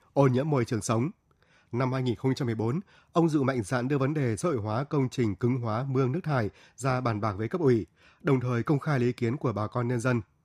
ô nhiễm môi trường sống năm 2014, ông Dự mạnh dạn đưa vấn đề xã hội hóa công trình cứng hóa mương nước thải ra bàn bạc với cấp ủy, đồng thời công khai lý ý kiến của bà con nhân dân.